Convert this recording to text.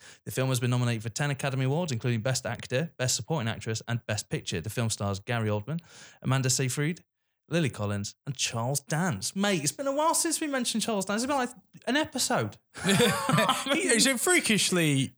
The film has been nominated for 10 Academy Awards, including Best Actor, Best Supporting Actress, and Best Picture. The film stars Gary Oldman, Amanda Seyfried, Lily Collins, and Charles Dance. Mate, it's been a while since we mentioned Charles Dance. It's been like an episode. He's a I mean, freakishly.